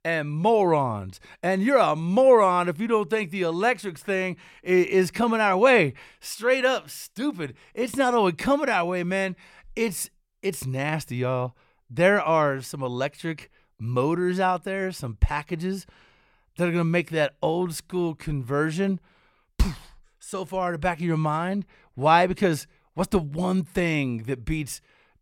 and morons. And you're a moron if you don't think the electrics thing is coming our way. Straight up stupid. It's not only coming our way, man. It's it's nasty, y'all. There are some electric motors out there, some packages that are gonna make that old school conversion Poof, so far of the back of your mind. Why? Because what's the one thing that beats